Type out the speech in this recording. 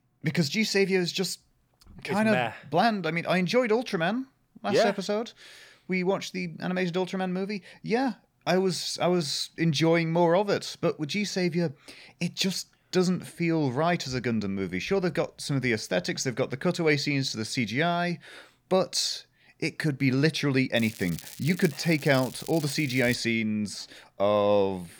Because G Saviour is just kind it's of meh. bland. I mean, I enjoyed Ultraman last yeah. episode. We watched the animated Ultraman movie. Yeah, I was I was enjoying more of it. But with G Saviour, it just doesn't feel right as a gundam movie sure they've got some of the aesthetics they've got the cutaway scenes to the cgi but it could be literally anything you could take out all the cgi scenes of